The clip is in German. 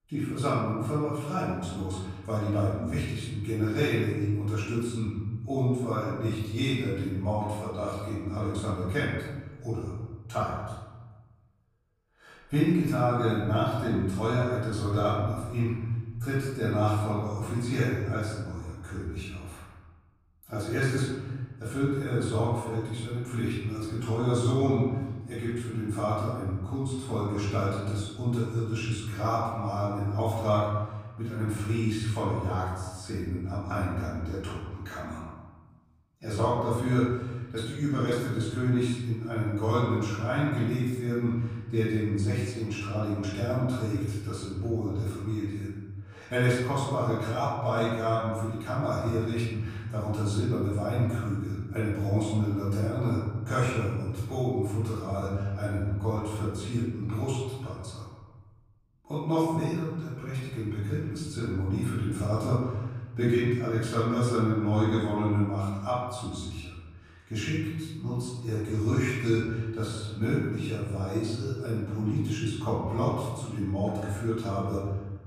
Die Versammlung verläuft reibungslos, weil die beiden wichtigsten Generäle ihn unterstützen und weil nicht jeder den Mordverdacht gegen Alexander kennt oder teilt. Wenige Tage nach dem Treueeid der Soldaten auf ihn tritt der Nachfolger offiziell als neuer König auf. Als erstes erfüllt er sorgfältig seine Pflichten als getreuer Sohn. Er gibt für den Vater ein kunstvoll gestaltetes unterirdisches Grabmal in Auftrag mit einem Fries voller Jagdszenen am Eingang der Totenkammer. Er sorgt dafür, dass die Überreste des Königs in einen goldenen Schrein gelegt werden, der den 16-strahligen Stern trägt, das Symbol der Familie. Er lässt kostbare Grabbeigaben für die Kammer herrichten, darunter silberne Weinkrüge, eine bronzene Laterne, Köcher und Bogenfutteral, einen goldverzierten Brustpanzer. Und noch während der prächtigen Begräbniszeremonie für den Vater, Beginnt Alexander seine neu gewonnene Macht abzusichern. Geschickt nutzt er Gerüchte, dass möglicherweise ein politisches Komplott zu dem Mord geführt habe,